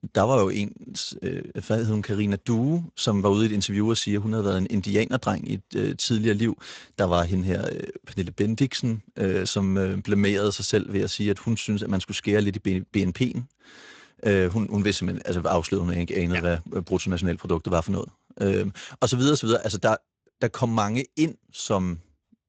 der var jo en fag, hun Karina Du, som var ude i et interview og siger, at hun havde været en indianerdreng i et øh, tidligere liv. Der var hende her, øh, Pernille Bendiksen, øh, som øh, blamerede sig selv ved at sige, at hun synes at man skulle skære lidt i BNP'en. Øh, hun hun altså, afslørede, at hun ikke anede, ikke ja. om, hvad var for noget. Øh, og så videre og så videre. Altså, der, der kom mange ind, som...